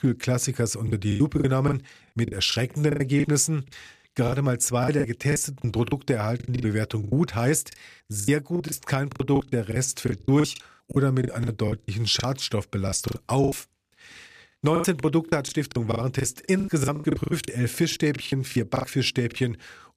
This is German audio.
unter die Lupe genommen mit erschreckenden Ergebnissen. Gerade mal zwei der getesteten Produkte erhalten die Bewertung gut, heißt, sehr gut ist kein Produkt, der Rest fällt durch oder mit einer deutlichen Schadstoffbelastung auf. 19 Produkte hat Stiftung Warentest insgesamt geprüft, 11 Fischstäbchen, 4 Backfischstäbchen